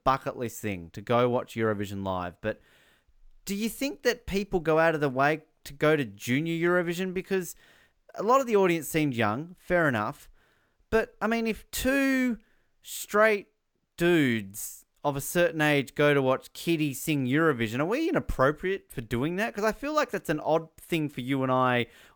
bucket list thing to go watch Eurovision live. But do you think that people go out of the way to go to Junior Eurovision because a lot of the audience seemed young? Fair enough, but I mean, if two straight dudes of a certain age go to watch Kitty sing Eurovision, are we inappropriate for doing that? Because I feel like that's an odd thing for you and I